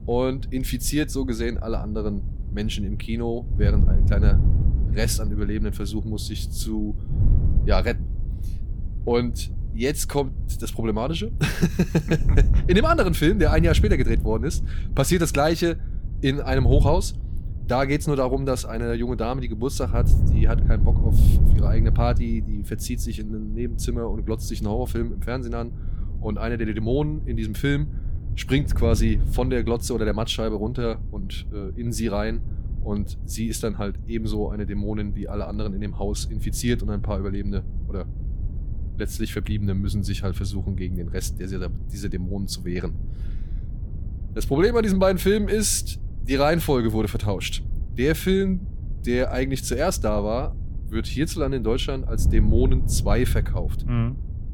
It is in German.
und infiziert so gesehen alle anderen Menschen im Kino, während ein kleiner Rest an Überlebenden versuchen muss, sich zu, ja, retten. Und jetzt kommt das Problematische. in dem anderen Film, der ein Jahr später gedreht worden ist, passiert das Gleiche. In einem Hochhaus. Da geht es nur darum, dass eine junge Dame, die Geburtstag hat, die hat keinen Bock auf, auf ihre eigene Party, die verzieht sich in ein Nebenzimmer und glotzt sich einen Horrorfilm im Fernsehen an. Und eine der Dämonen in diesem Film springt quasi von der Glotze oder der Mattscheibe runter und äh, in sie rein. Und sie ist dann halt ebenso eine Dämonin, die alle anderen in dem Haus infiziert und ein paar Überlebende oder letztlich Verbliebene müssen sich halt versuchen, gegen den Rest dieser, dieser Dämonen zu wehren. Das Problem bei diesen beiden Filmen ist. Die Reihenfolge wurde vertauscht. Der Film, der eigentlich zuerst da war, wird hierzulande in Deutschland als Dämonen 2 verkauft.